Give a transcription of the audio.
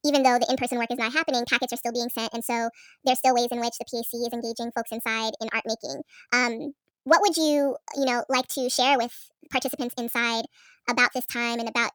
even though the in-person work is not happening packets are still being sent and so there's still ways in which the pac is engaging folks inside in art making um, what would you you know like to share with participants inside about this time and about